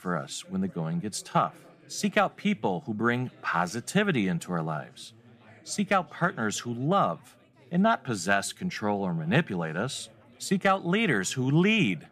us when the going gets tough. Seek out people who bring positivity into our lives. Seek out partners who love and not possess, control, or manipulate us. Seek out leaders who lead